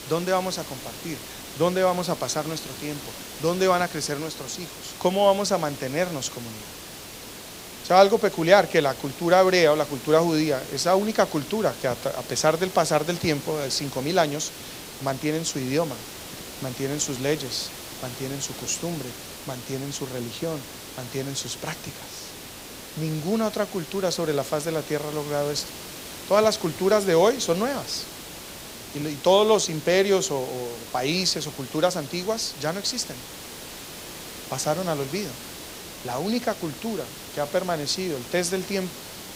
dónde vamos a compartir dónde vamos a pasar nuestro tiempo dónde van a crecer nuestros hijos cómo vamos a mantenernos comunidad o sea algo peculiar que la cultura hebrea o la cultura judía esa única cultura que a pesar del pasar del tiempo de cinco mil años Mantienen su idioma, mantienen sus leyes, mantienen su costumbre, mantienen su religión, mantienen sus prácticas. Ninguna otra cultura sobre la faz de la tierra ha logrado esto. Todas las culturas de hoy son nuevas. Y todos los imperios o países o culturas antiguas ya no existen. Pasaron al olvido. La única cultura que ha permanecido el test del tiempo